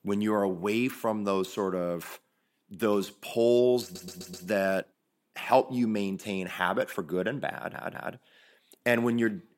when you're away from those sort of those poles that help you maintain habit for good and bad and when